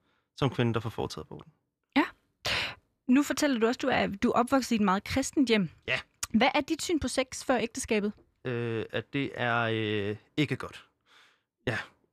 som kvinden, der får foretaget for det. Ja. Nu fortæller du også, at du er, du er opvokset i et meget kristent hjem. Ja. Hvad er dit syn på sex før ægteskabet? Øh, at det er øh, ikke godt. Ja.